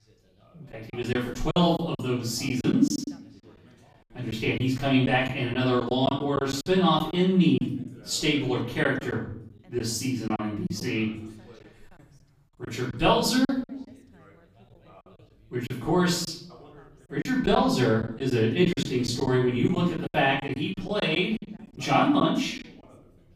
In fact, he was there for 12 of those seasons. Understand he's coming back in another law and order spinoff in the Stabler character this season on NBC. Richard Belzer, which of course, Richard Belzer is an interesting story when you look at the fact that he played John Munch.